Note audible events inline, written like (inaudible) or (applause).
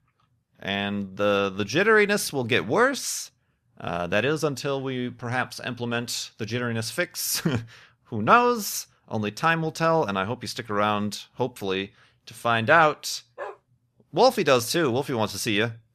and the the jitteriness will get worse. Uh, that is until we perhaps implement the jitteriness fix. (laughs) Who knows? Only time will tell, and I hope you stick around, hopefully, to find out. Wolfie does, too. Wolfie wants to see you,